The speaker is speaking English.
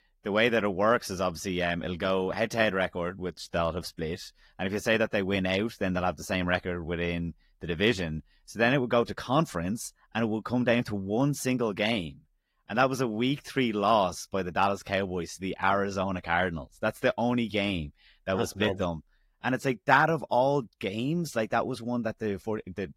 the way that it works is obviously um, it'll go head-to-head record which they'll have split and if you say that they win out then they'll have the same record within the division so then it would go to conference and it will come down to one single game and that was a week three loss by the Dallas Cowboys to the Arizona Cardinals. That's the only game that was that's split dumb. them and it's like that of all games like that was one that the, for, the